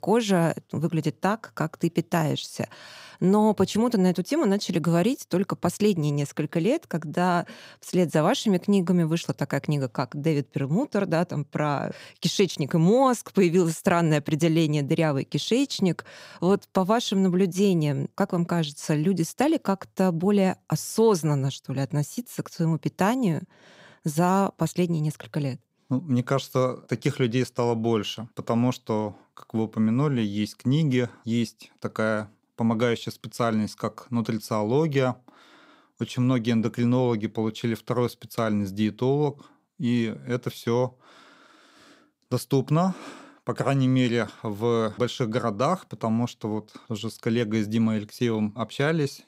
кожа выглядит так, как ты питаешься. Но почему-то на эту тему начали говорить только последние несколько лет, когда вслед за вашими книгами вышла такая книга, как Дэвид Пермутер да, там про кишечник и мозг появилось странное определение дырявый кишечник. Вот, по вашим наблюдениям, как вам кажется, люди стали как-то более осознанно, что ли, относиться к своему питанию за последние несколько лет? Мне кажется, таких людей стало больше, потому что, как вы упомянули, есть книги, есть такая помогающая специальность, как нутрициология. Очень многие эндокринологи получили вторую специальность, диетолог. И это все доступно, по крайней мере, в больших городах, потому что вот уже с коллегой, с Димой Алексеевым общались